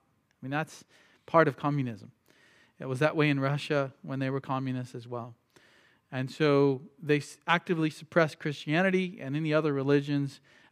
I mean, that's part of communism. It was that way in Russia when they were communists as well. And so they actively suppress Christianity and any other religions